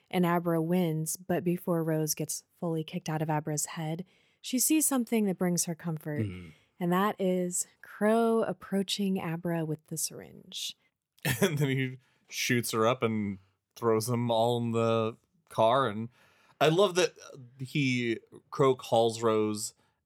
and Abra wins. But before Rose gets fully kicked out of Abra's head, she sees something that brings her comfort. Mm-hmm. And that is Crow approaching Abra with the syringe. And then he shoots her up and throws them all in the car and i love that he croak calls rose